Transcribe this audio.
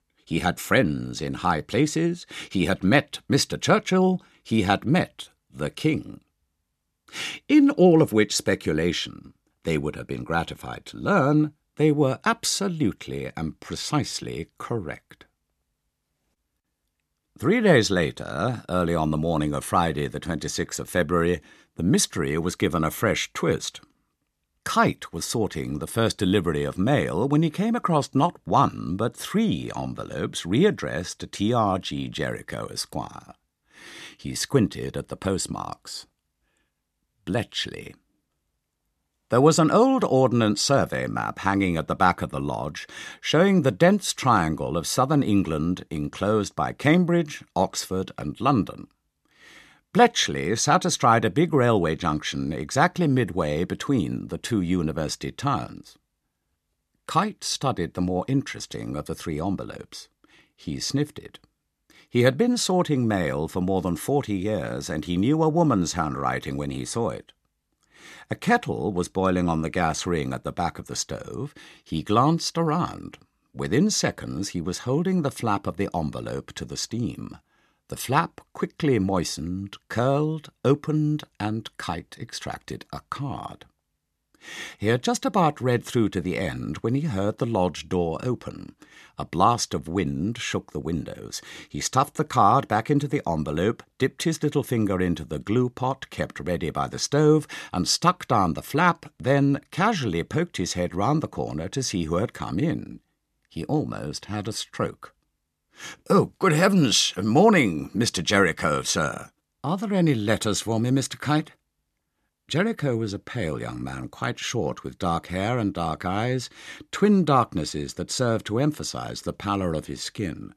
He had friends in high places. He had met Mr. Churchill. He had met the king in all of which speculation they would have been gratified to learn they were absolutely and precisely correct three days later early on the morning of friday the twenty sixth of february the mystery was given a fresh twist kite was sorting the first delivery of mail when he came across not one but three envelopes readdressed to t r g jericho esq. He squinted at the postmarks Bletchley. There was an old ordnance survey map hanging at the back of the lodge showing the dense triangle of southern England enclosed by Cambridge, Oxford and London. Bletchley sat astride a big railway junction exactly midway between the two university towns. Kite studied the more interesting of the three envelopes. He sniffed it. He had been sorting mail for more than forty years, and he knew a woman's handwriting when he saw it. A kettle was boiling on the gas ring at the back of the stove; he glanced around; within seconds he was holding the flap of the envelope to the steam; the flap quickly moistened, curled, opened, and Kite extracted a card he had just about read through to the end when he heard the lodge door open a blast of wind shook the windows he stuffed the card back into the envelope dipped his little finger into the glue pot kept ready by the stove and stuck down the flap then casually poked his head round the corner to see who had come in he almost had a stroke. oh good heavens morning mr jericho sir are there any letters for me mr kite. Jericho was a pale young man, quite short, with dark hair and dark eyes, twin darknesses that served to emphasize the pallor of his skin.